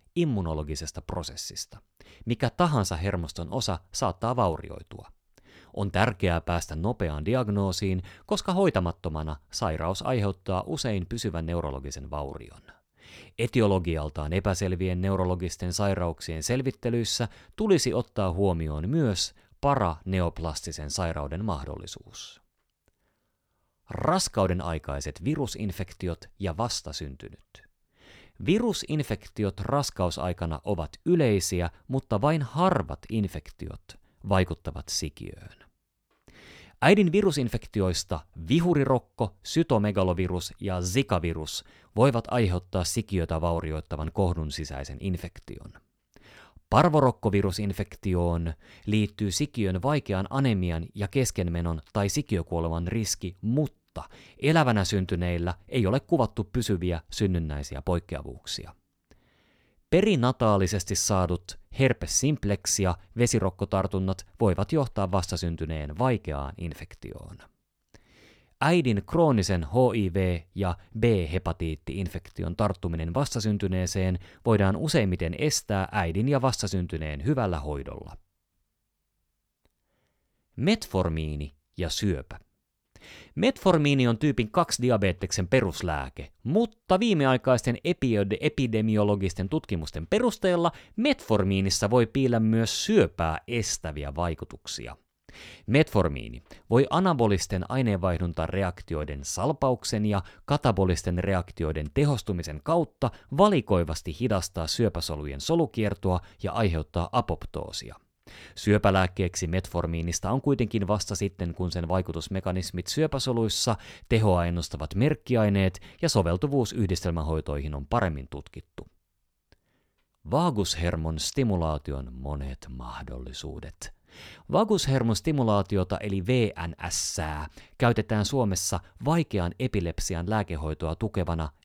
immunologisesta prosessista. Mikä tahansa hermoston osa saattaa vaurioitua. On tärkeää päästä nopeaan diagnoosiin, koska hoitamattomana sairaus aiheuttaa usein pysyvän neurologisen vaurion. Etiologialtaan epäselvien neurologisten sairauksien selvittelyissä tulisi ottaa huomioon myös, paraneoplastisen sairauden mahdollisuus. Raskauden aikaiset virusinfektiot ja vastasyntynyt. Virusinfektiot raskausaikana ovat yleisiä, mutta vain harvat infektiot vaikuttavat sikiöön. Äidin virusinfektioista vihurirokko, sytomegalovirus ja zikavirus voivat aiheuttaa sikiötä vaurioittavan kohdun sisäisen infektion. Parvorokkovirusinfektioon liittyy sikiön vaikean anemian ja keskenmenon tai sikiökuoleman riski, mutta elävänä syntyneillä ei ole kuvattu pysyviä synnynnäisiä poikkeavuuksia. Perinataalisesti saadut herpes simplexia vesirokkotartunnat voivat johtaa vastasyntyneen vaikeaan infektioon äidin kroonisen HIV- ja B-hepatiitti-infektion tarttuminen vastasyntyneeseen voidaan useimmiten estää äidin ja vastasyntyneen hyvällä hoidolla. Metformiini ja syöpä Metformiini on tyypin 2 diabeteksen peruslääke, mutta viimeaikaisten epidemiologisten tutkimusten perusteella metformiinissa voi piillä myös syöpää estäviä vaikutuksia. Metformiini voi anabolisten aineenvaihduntareaktioiden reaktioiden salpauksen ja katabolisten reaktioiden tehostumisen kautta valikoivasti hidastaa syöpäsolujen solukiertoa ja aiheuttaa apoptoosia. Syöpälääkkeeksi metformiinista on kuitenkin vasta sitten, kun sen vaikutusmekanismit syöpäsoluissa tehoa ennustavat merkkiaineet ja soveltuvuus yhdistelmähoitoihin on paremmin tutkittu. Vaagushermon stimulaation monet mahdollisuudet. Vagushermostimulaatiota eli VNS:ää, käytetään Suomessa vaikean epilepsian lääkehoitoa tukevana